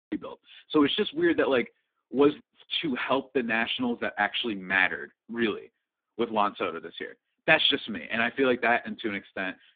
rebuild. So it's just weird that like was to help the Nationals that actually mattered really with Juan Soto this year. That's just me. And I feel like that, and to an extent,